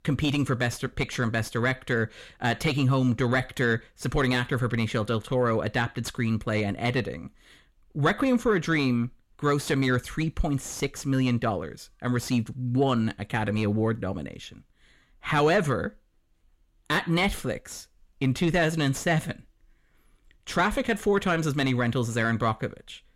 competing for Best Picture and Best Director, uh, taking home Director, Supporting Actor for Benicio del Toro, Adapted Screenplay, and Editing. Requiem for a Dream grossed a mere three point six million dollars and received one Academy Award nomination. However. At Netflix in 2007, Traffic had four times as many rentals as Aaron Brockovich,